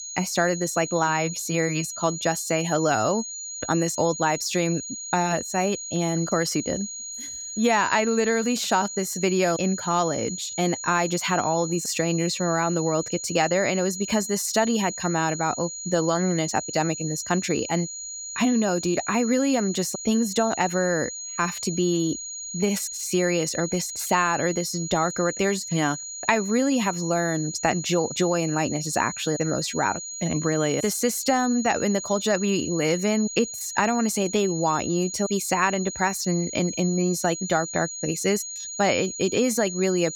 I started this like live series called Just Say Hello on this old live stream uh, site. And of course you did. Yeah, I literally shot this video in college and I just had all of these strangers from around the world get together. And it was because this study had come out about oh, the loneliness epidemic in this country. And I don't know, dude, I really am just, things don't ever have to be this serious or this sad or this dark or there's, yeah i really have learned that joy, joy and lightness is actually the most radical thing. and really the system that in the culture that we live in it's i don't want to say they want you to be sad and depressed and in these like dark dark places but it, it is like really a